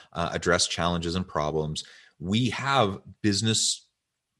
address challenges and problems we have business